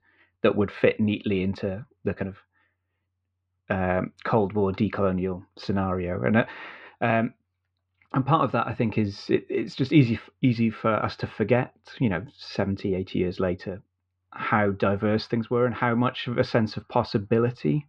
that would fit neatly into the kind of um, Cold War decolonial scenario. And, uh, um, and part of that, I think, is it, it's just easy, easy for us to forget, you know, 70, 80 years later. How diverse things were, and how much of a sense of possibility